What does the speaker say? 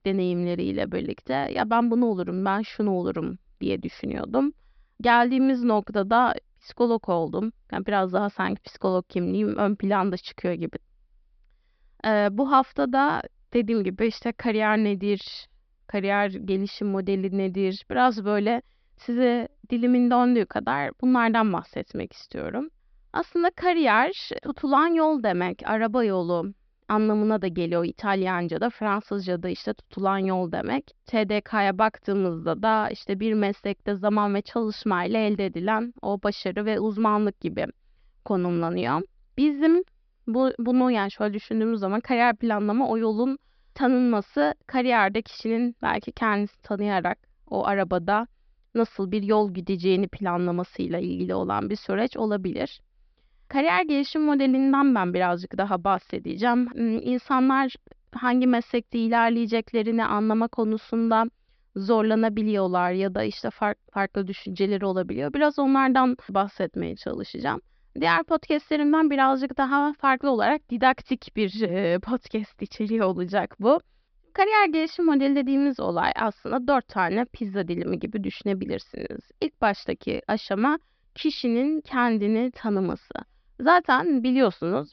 deneyimleriyle birlikte ya ben bunu olurum, ben şunu olurum diye düşünüyordum. Geldiğimiz noktada psikolog oldum. Yani Biraz daha sanki psikolog kimliğim ön planda çıkıyor gibi. Bu haftada dediğim gibi işte kariyer nedir, kariyer gelişim modeli nedir? Biraz böyle size dilimin döndüğü kadar bunlardan bahsetmek istiyorum. Aslında kariyer tutulan yol demek, araba yolu anlamına da geliyor İtalyancada da Fransızcada işte tutulan yol demek. TDK'ya baktığımızda da işte bir meslekte zaman ve çalışmayla elde edilen o başarı ve uzmanlık gibi konumlanıyor. Bizim bu, bunu yani şöyle düşündüğümüz zaman kariyer planlama o yolun tanınması, kariyerde kişinin belki kendisi tanıyarak o arabada nasıl bir yol gideceğini planlamasıyla ilgili olan bir süreç olabilir. Kariyer gelişim modelinden ben birazcık daha bahsedeceğim. İnsanlar hangi meslekte ilerleyeceklerini anlama konusunda zorlanabiliyorlar ya da işte farklı düşünceleri olabiliyor. Biraz onlardan bahsetmeye çalışacağım. Diğer podcastlerimden birazcık daha farklı olarak didaktik bir podcast içeriği olacak bu. Kariyer gelişim modeli dediğimiz olay aslında dört tane pizza dilimi gibi düşünebilirsiniz. İlk baştaki aşama kişinin kendini tanıması. Zaten biliyorsunuz